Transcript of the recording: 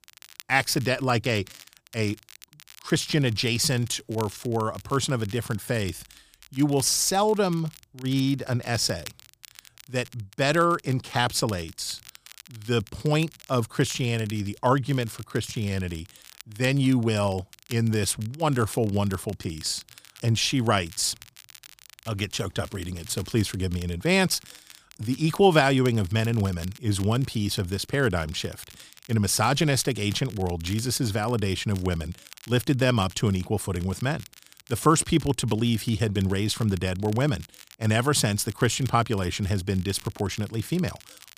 accident like a a Christian adjacent, or for a person of a different faith. You will seldom read an essay that better encapsulates the point of Christianity, the argument for Christianity, than you will in this wonderful, wonderful piece. And she writes I'll get choked up reading it, so please forgive me in advance. The equal valuing of men and women is one piece of this paradigm shift. In a misogynistic ancient world, Jesus's validation of women lifted them up to an equal footing with men. The first people to believe he had been raised from the dead were women, and ever since, the Christian population has been disproportionately female,